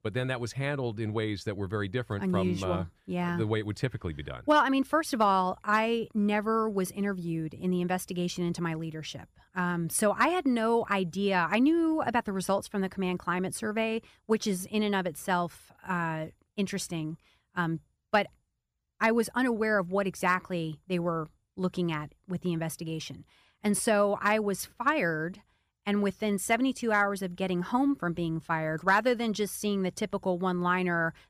but then that was handled in ways that were very different Unusual. from uh, yeah. the way it would typically be done. Well, I mean, first of all, I never was interviewed in the investigation into my leadership. Um, so I had no idea. I knew about the results from the command climate survey, which is in and of itself uh, interesting, um, but I was unaware of what exactly they were looking at with the investigation. And so I was fired and within 72 hours of getting home from being fired rather than just seeing the typical one-liner